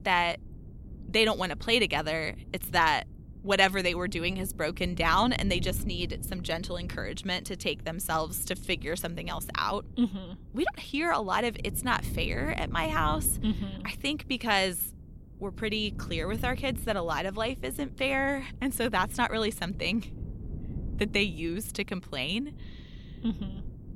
that they don't want to play together. It's that Whatever they were doing has broken down, and they just need some gentle encouragement to take themselves to figure something else out. Mm-hmm. We don't hear a lot of it's not fair at my house. Mm-hmm. I think because we're pretty clear with our kids that a lot of life isn't fair. And so that's not really something that they use to complain.